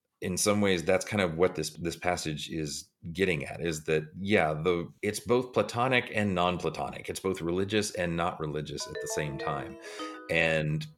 in some ways that's kind of what this this passage is getting at is that yeah the it's both platonic and non-platonic it's both religious and not religious at the same time and